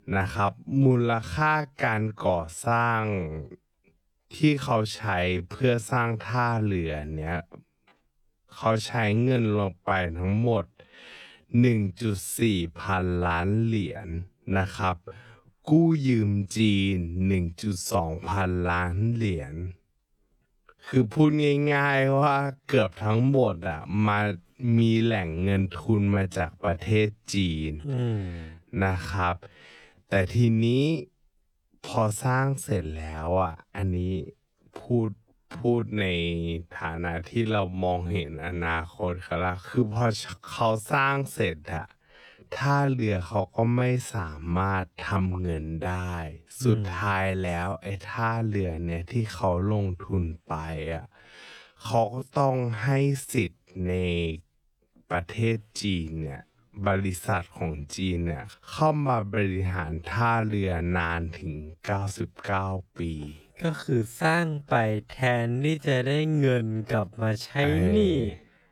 นะครับมูลค่าการก่อสร้างที่เขาใช้เพื่อสร้างท่าเรือเนี้ยเขาใช้เงินลงไปทั้งหมด1.4พันล้านเหรียญนะครับกู้ยืมจีน1.2พันล้านเหรียญคือพูดง่ายๆว่าเกือบทั้งหมดอ่ะมามีแหล่งเงินทุนมาจากประเทศจีนนะครับแต่ทีนี้พอสร้างเสร็จแล้วอ่ะอันนี้พูดพูดในฐานะที่เรามองเห็นอนาคตกแล้วคือพอเขาสร้างเสร็จอะท่าเรือเขาก็ไม่สามารถทําเงินได้สุดท้ายแล้วไอ้ท่าเรือเนี่ยที่เขาลงทุนไปอ่ะเขาก็ต้องให้สิทธิ์ในประเทศจีนเนี่ยบริษัทของจีนเนี่ยเข้ามาบริหารท่าเรือนานถึง99ปีก็คือสร้างไปแทนที่จะได้เงินกลับมาใช้นี